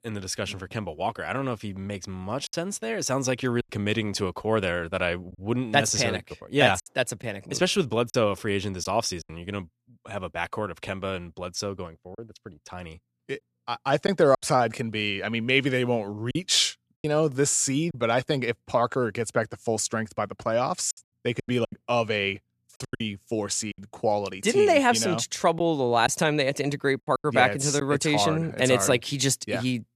in the discussion for Kemba Walker. I don't know if he makes much sense there. It sounds like you're really committing to a core there that I wouldn't that's necessarily panic. go for. Yeah. That's, that's a panic. Especially move. with Bledsoe, a free agent this offseason. You're gonna have a backcourt of Kemba and Bledsoe going forward. That's pretty tiny. It, I think their upside can be, I mean, maybe they won't reach, you know, this seed, but I think if Parker gets back to full strength by the playoffs, they could be like of a Three, four seed quality. Didn't team. Didn't they have you know? some trouble the last time they had to integrate Parker yeah, back into the rotation? It's it's and hard. it's like he just